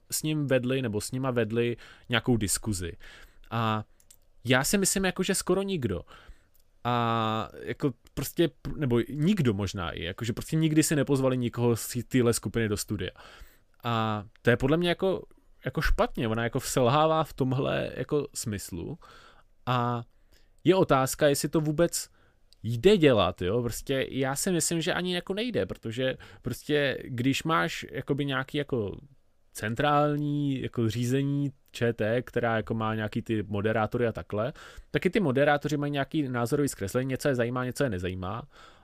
s, ním vedli nebo s nima vedli nějakou diskuzi? A já si myslím, jako že skoro nikdo. A jako prostě, nebo nikdo možná i, jakože prostě nikdy si nepozvali nikoho z téhle skupiny do studia. A to je podle mě jako, jako špatně, ona jako vselhává v tomhle jako smyslu a je otázka, jestli to vůbec jde dělat, jo, prostě já si myslím, že ani jako nejde, protože prostě když máš jakoby nějaký jako centrální jako řízení ČT, která jako má nějaký ty moderátory a takhle, taky ty moderátoři mají nějaký názorový zkreslení, něco je zajímá, něco je nezajímá